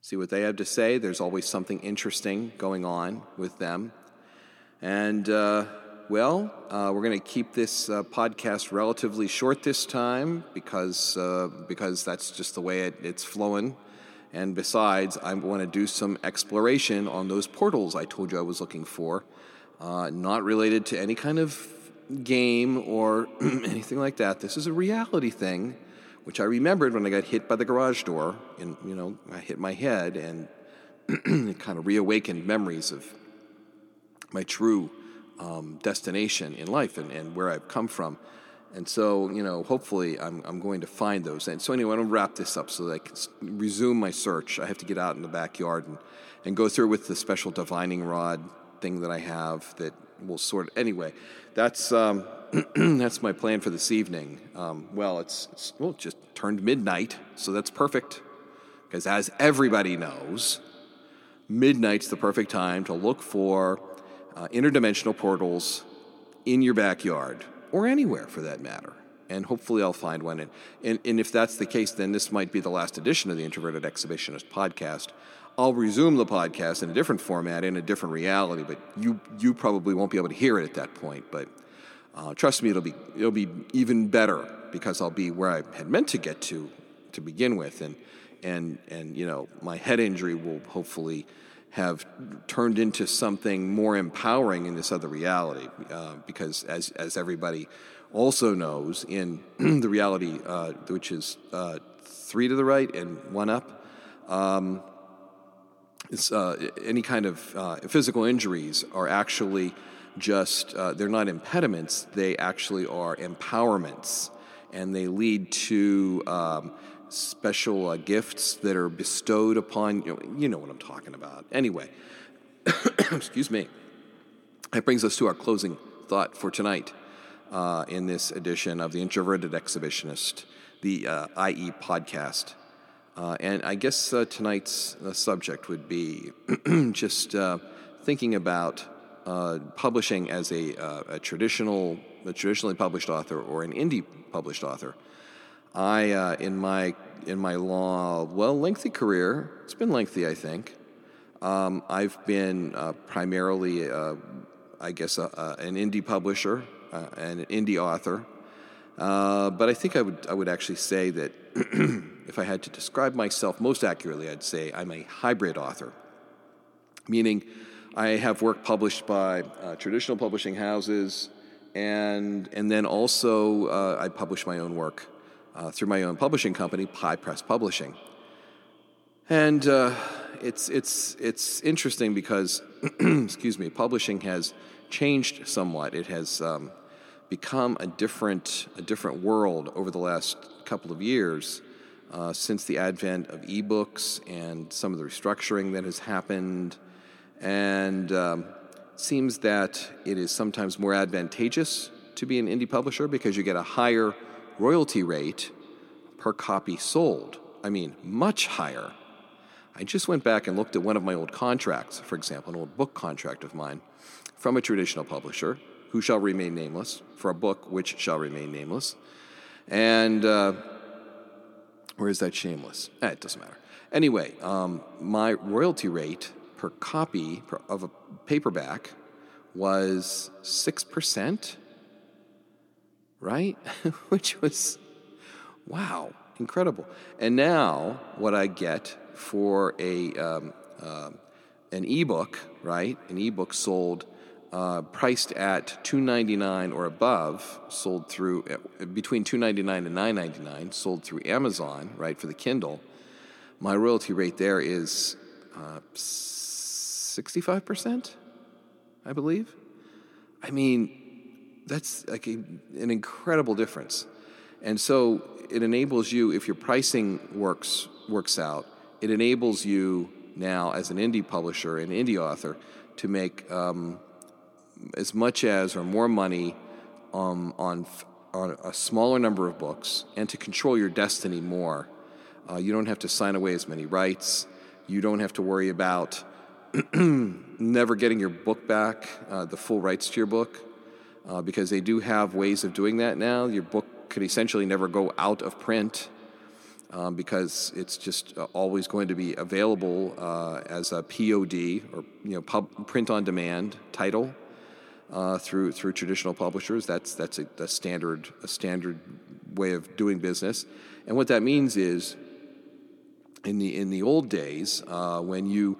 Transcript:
See what they have to say. There's always something interesting going on with them and uh well, uh, we're going to keep this uh, podcast relatively short this time because, uh, because that's just the way it, it's flowing. And besides, I want to do some exploration on those portals I told you I was looking for, uh, not related to any kind of game or anything like that. This is a reality thing, which I remembered when I got hit by the garage door. And, you know, I hit my head and it kind of reawakened memories of my true. Um, destination in life and, and where I've come from, and so you know hopefully I'm, I'm going to find those. And so anyway, I'm going to wrap this up so that I can resume my search. I have to get out in the backyard and, and go through with the special divining rod thing that I have that will sort. It. Anyway, that's um, that's my plan for this evening. Um, well, it's it's well it just turned midnight, so that's perfect because as everybody knows, midnight's the perfect time to look for. Uh, interdimensional portals in your backyard or anywhere for that matter, and hopefully I'll find one. And, and And if that's the case, then this might be the last edition of the Introverted Exhibitionist podcast. I'll resume the podcast in a different format in a different reality, but you you probably won't be able to hear it at that point. But uh, trust me, it'll be it'll be even better because I'll be where I had meant to get to to begin with, and and and you know, my head injury will hopefully. Have turned into something more empowering in this other reality. Uh, because, as, as everybody also knows, in the reality uh, which is uh, three to the right and one up, um, it's, uh, any kind of uh, physical injuries are actually just, uh, they're not impediments, they actually are empowerments. And they lead to, um, special uh, gifts that are bestowed upon you know, you know what i'm talking about anyway excuse me it brings us to our closing thought for tonight uh, in this edition of the introverted exhibitionist the uh, ie podcast uh, and i guess uh, tonight's uh, subject would be just uh, thinking about uh, publishing as a, uh, a, traditional, a traditionally published author or an indie published author I, uh, in, my, in my long, well, lengthy career, it's been lengthy, I think. Um, I've been uh, primarily, uh, I guess, a, a, an indie publisher and uh, an indie author. Uh, but I think I would, I would actually say that if I had to describe myself most accurately, I'd say I'm a hybrid author, meaning I have work published by uh, traditional publishing houses, and, and then also uh, I publish my own work. Uh, through my own publishing company, Pie Press Publishing, and uh, it's it's it's interesting because excuse me, publishing has changed somewhat. It has um, become a different a different world over the last couple of years uh, since the advent of eBooks and some of the restructuring that has happened. And um, it seems that it is sometimes more advantageous to be an indie publisher because you get a higher Royalty rate per copy sold, I mean, much higher. I just went back and looked at one of my old contracts, for example, an old book contract of mine, from a traditional publisher, who shall remain nameless, for a book which shall remain nameless. And where uh, is that shameless? it doesn't matter. Anyway, um, my royalty rate per copy of a paperback was six percent. Right, which was wow, incredible, and now what I get for a um uh, an ebook right, an ebook sold uh priced at two ninety nine or above sold through uh, between two ninety nine and nine ninety nine sold through Amazon right for the Kindle, my royalty rate there is uh sixty five percent I believe I mean. That's like a, an incredible difference, and so it enables you. If your pricing works works out, it enables you now as an indie publisher, an indie author, to make um, as much as or more money um, on f- on a smaller number of books, and to control your destiny more. Uh, you don't have to sign away as many rights. You don't have to worry about never getting your book back uh, the full rights to your book. Uh, because they do have ways of doing that now. Your book could essentially never go out of print um, because it's just uh, always going to be available uh, as a POD or you know pub, print on demand title uh, through through traditional publishers. That's that's a, a standard a standard way of doing business, and what that means is in the in the old days uh, when you